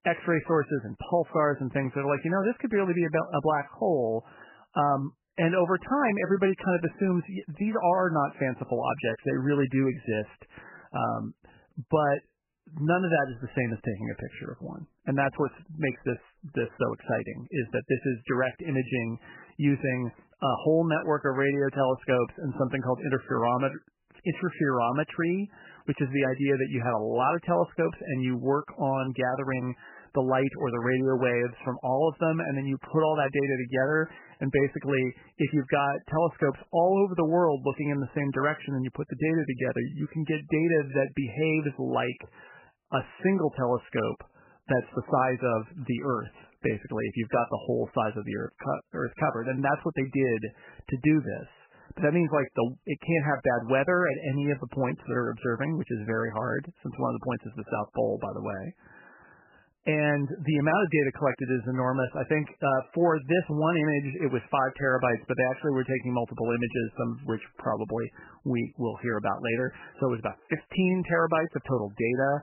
X-ray sources and pulsars and things that are like, you know, this could really be a, be- a black hole. Um, and over time, everybody kind of assumes these are not fanciful objects; they really do exist. Um, but none of that is the same as taking a picture of one, and that's what makes this this so exciting: is that this is direct imaging using a whole network of radio telescopes and something called interferometry. Interferometry, which is the idea that you have a lot of telescopes and you work on gathering the light or the radio waves from all of them, and then you put all that data together. And basically, if you've got telescopes all over the world looking in the same direction and you put the data together, you can get data that behaves like a single telescope that's the size of the earth basically if you've got the whole size of the earth co- earth covered and that's what they did to do this but that means like the it can't have bad weather at any of the points that are observing which is very hard since one of the points is the south pole by the way and the amount of data collected is enormous. I think uh, for this one image, it was five terabytes, but they actually were taking multiple images, some of which probably we will hear about later. So it was about 15 terabytes of total data.